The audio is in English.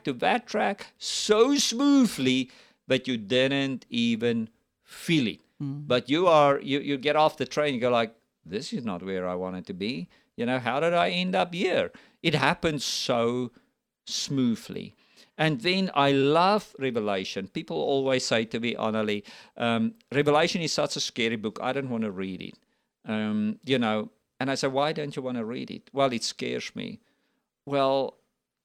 to that track so smoothly that you didn't even feel it. But you, are, you, you get off the train, you go like, this is not where I wanted to be. You know, how did I end up here? It happens so smoothly. And then I love Revelation. People always say to me, um, Revelation is such a scary book. I don't want to read it. Um, you know, and I say, why don't you want to read it? Well, it scares me. Well,